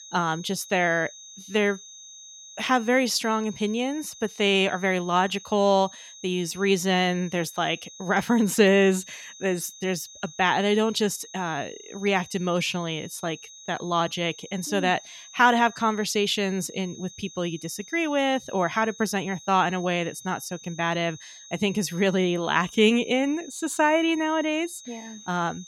Um, just their their have very strong opinions, but they are very logical. They use reason. There's like references. There's there's a bat they don't just uh, react emotionally. It's like that logic. And so mm. that how to have conversations in with people you disagree with or how to present your thought in a way that's not so combative, I think is really lacking in society nowadays. Yeah. Um